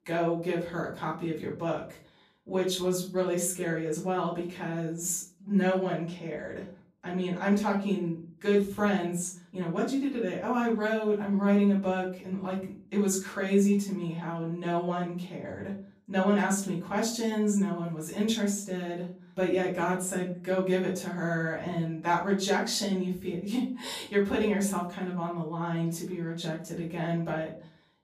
go give her a copy of your book, which was really scary as well because no one cared. I mean, I'm talking good friends. You know, what'd you do today? Oh, I wrote, I'm writing a book. And like, it was crazy to me how no one cared. No one asked me questions, no one was interested but yet god said go give it to her and that rejection you feel you're putting yourself kind of on the line to be rejected again but